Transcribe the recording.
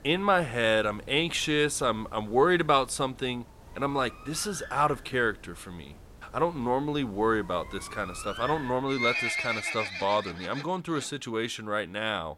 in my head, I'm anxious, I'm, I'm worried about something. And I'm like, this is out of character for me. I don't normally worry about this kind of stuff. I don't normally let this kind of stuff bother me. I'm going through a situation right now